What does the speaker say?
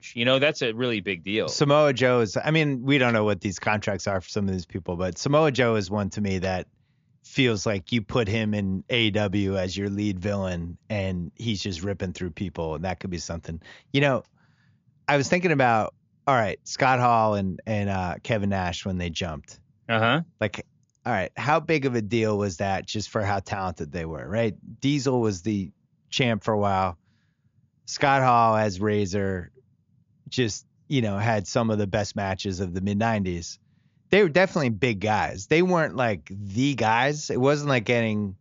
You know, that's a really big deal. Samoa Joe is I mean, we don't know what these contracts are for some of these people, but Samoa Joe is one to me that feels like you put him in AW as your lead villain and he's just ripping through people, and that could be something. You know, I was thinking about all right, Scott Hall and, and uh Kevin Nash when they jumped. Uh-huh. Like all right, how big of a deal was that just for how talented they were, right? Diesel was the champ for a while. Scott Hall as Razor just, you know, had some of the best matches of the mid nineties. They were definitely big guys. They weren't like the guys. It wasn't like getting,